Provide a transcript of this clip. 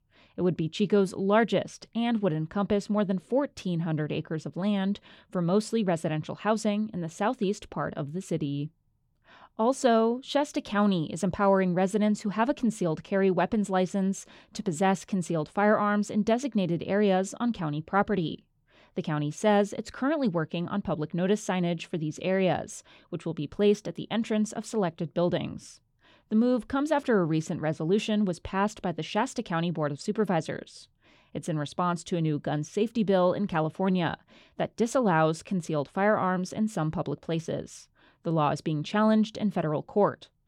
It would be Chico's largest and would encompass more than 1,400 acres of land for mostly residential housing in the southeast part of the city. Also, Shasta County is empowering residents who have a concealed carry weapons license to possess concealed firearms in designated areas on county property. The county says it's currently working on public notice signage for these areas, which will be placed at the entrance of selected buildings. The move comes after a recent resolution was passed by the Shasta County Board of Supervisors. It's in response to a new gun safety bill in California that disallows concealed firearms in some public places. The law is being challenged in federal court.